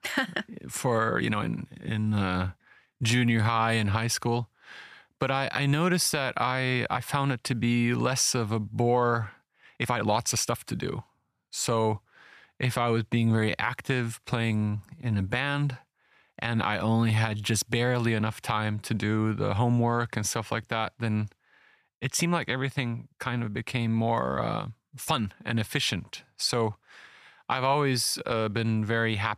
for you know in in uh, junior high and high school but I, I noticed that i i found it to be less of a bore if i had lots of stuff to do so if i was being very active playing in a band and i only had just barely enough time to do the homework and stuff like that then it seemed like everything kind of became more uh, fun and efficient so I've always uh, been very